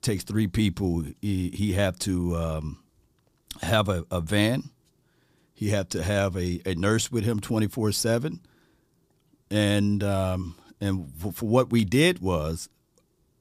Takes three people. He, he had to, um, to have a van. He had to have a nurse with him twenty four seven. And um, and for, for what we did was,